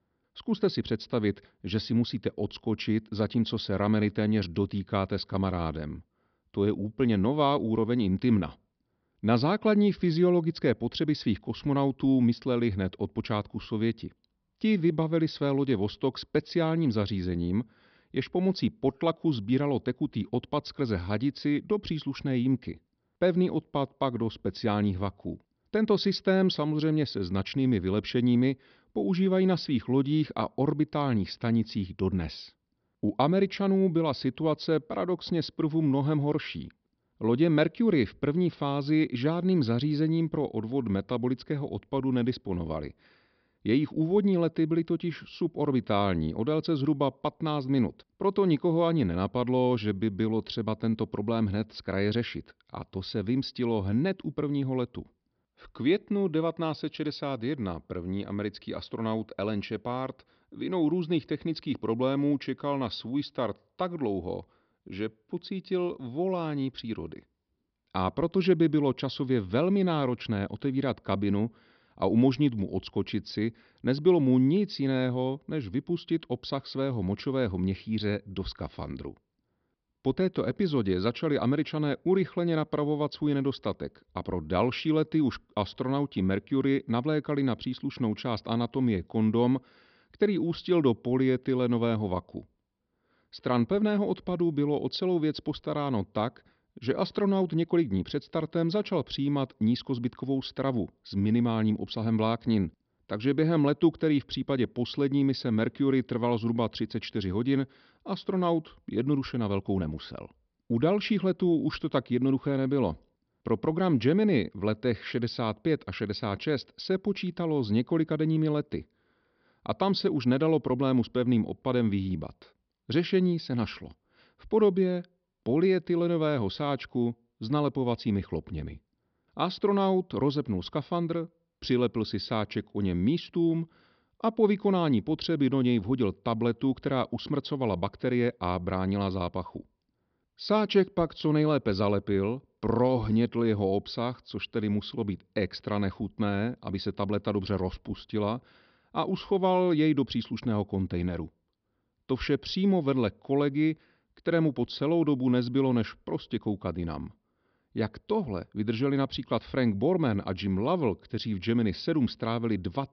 Zkuste si představit, že si musíte odskočit, zatímco se rameny téměř dotýkáte s kamarádem. To je úplně nová úroveň intimna. Na základní fyziologické potřeby svých kosmonautů mysleli hned od počátku Sověti. Ti vybavili své lodě Vostok speciálním zařízením, jež pomocí potlaku sbíralo tekutý odpad skrze hadici do příslušné jímky, pevný odpad pak do speciálních vaků. Tento systém samozřejmě se značnými vylepšeními používají na svých lodích a orbitálních stanicích dodnes. U američanů byla situace paradoxně zprvu mnohem horší. Lodě Mercury v první fázi žádným zařízením pro odvod metabolického odpadu nedisponovaly. Jejich úvodní lety byly totiž suborbitální, o délce zhruba 15 minut. Proto nikoho ani nenapadlo, že by bylo třeba tento problém hned z kraje řešit. A to se vymstilo hned u prvního letu. V květnu 1961 první americký astronaut Alan Shepard, vinou různých technických problémů čekal na svůj start tak dlouho, že pocítil volání přírody. A protože by bylo časově velmi náročné otevírat kabinu a umožnit mu odskočit si, nezbylo mu nic jiného než vypustit obsah svého močového měchýře do skafandru. Po této epizodě začali američané urychleně napravovat svůj nedostatek a pro další lety už astronauti Mercury navlékali na příslušnou část anatomie kondom, který ústil do polietylenového vaku. Stran pevného odpadu bylo o celou věc postaráno tak, že astronaut několik dní před startem začal přijímat nízkozbytkovou stravu s minimálním obsahem vláknin, takže během letu, který v případě poslední mise Mercury trvalo zhruba 34 hodin, astronaut jednoduše na velkou nemusel. U dalších letů už to tak jednoduché nebylo. Pro program Gemini v letech 65 a 66 se počítalo s několika lety. A tam se už nedalo problému s pevným odpadem vyhýbat. Řešení se našlo. V podobě polietylenového sáčku s nalepovacími chlopněmi. Astronaut rozepnul skafandr, Přilepil si sáček o něm místům a po vykonání potřeby do něj vhodil tabletu, která usmrcovala bakterie a bránila zápachu. Sáček pak co nejlépe zalepil, prohnětl jeho obsah, což tedy muselo být extra nechutné, aby se tableta dobře rozpustila, a uschoval jej do příslušného kontejneru. To vše přímo vedle kolegy, kterému po celou dobu nezbylo než prostě koukat jinam. Jak tohle vydrželi například Frank Borman a Jim Lovell, kteří v Gemini 7 strávili dva